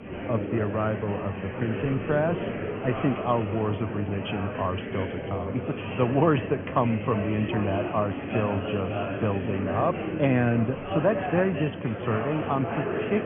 of the arrival of the printing press I think our wars of religion are still to come. the wars that come from the internet are still just building up. And so that's very disconcerting. I'm